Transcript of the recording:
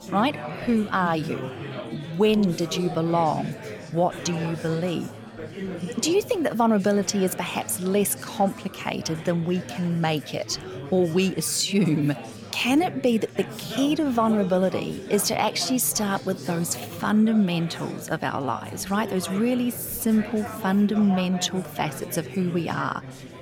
right? Who are mm-hmm. you? When did you belong? What do you believe? Do you think that vulnerability is perhaps less complicated than we can make it or we assume? can it be that the key to vulnerability is to actually start with those fundamentals of our lives right those really simple fundamental facets of who we are